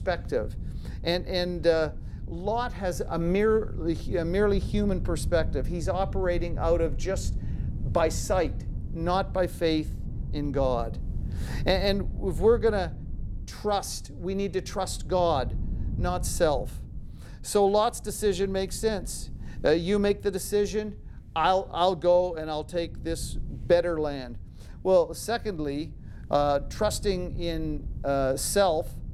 and and uh, Lot has a merely, a merely human perspective. He's operating out of just by sight, not by faith in God. And if we're gonna trust, we need to trust God, not self. So Lot's decision makes sense. Uh, you make the decision, I'll, I'll go and I'll take this better land. Well, secondly, uh, trusting in uh, self.